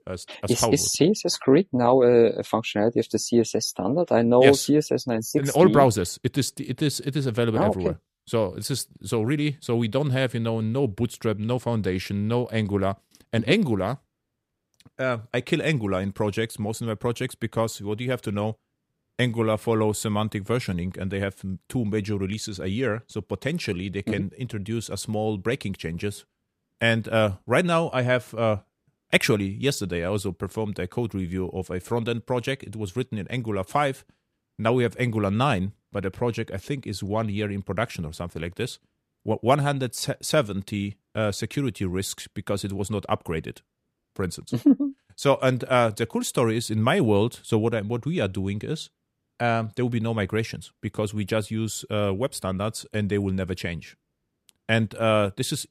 as, as is, is CSS Grid now a functionality of the CSS standard? I know yes. CSS 96. In all browsers, it is it is it is available oh, everywhere. Okay. So, this is so really. So, we don't have, you know, no bootstrap, no foundation, no Angular. And Angular, uh, I kill Angular in projects, most of my projects, because what you have to know, Angular follows semantic versioning and they have two major releases a year. So, potentially, they can introduce a small breaking changes. And uh, right now, I have uh, actually, yesterday, I also performed a code review of a front end project. It was written in Angular 5. Now we have Angular nine, but the project I think is one year in production or something like this. One hundred seventy uh, security risks because it was not upgraded, for instance. so and uh, the cool story is in my world. So what I what we are doing is uh, there will be no migrations because we just use uh, web standards and they will never change. And uh, this is